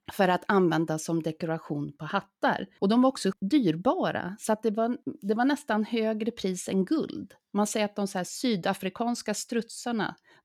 för att användas som dekoration på hattar. Och de var också dyrbara, så att det, var, det var nästan högre pris än guld. Man säger att de så här, sydafrikanska strutsarna,